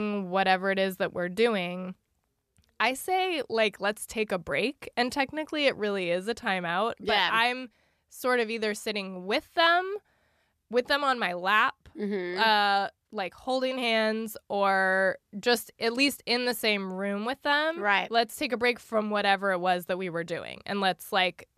whatever it is that we're doing. I say like let's take a break, and technically it really is a timeout. But yeah. I'm sort of either sitting with them, with them on my lap, mm-hmm. uh, like holding hands, or just at least in the same room with them. Right. Let's take a break from whatever it was that we were doing, and let's like